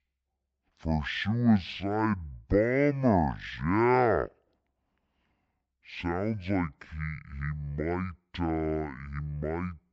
for suicide bombers. Yeah. Sounds like he might he might, uh, he